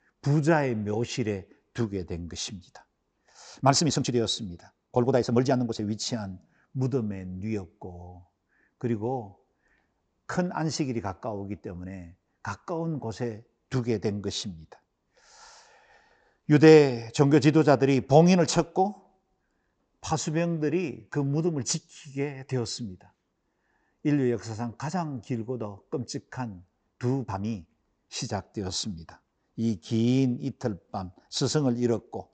부자의 묘실에 두게 된 것입니다. 말씀이 성취되었습니다. 골고다에서 멀지 않는 곳에 위치한 무덤의 뉘였고, 그리고 큰 안식일이 가까우기 때문에 가까운 곳에 두게 된 것입니다. 유대 종교 지도자들이 봉인을 쳤고, 파수병들이 그 무덤을 지키게 되었습니다. 인류 역사상 가장 길고도 끔찍한 두 밤이 시작되었습니다. 이긴 이틀 밤, 스승을 잃었고,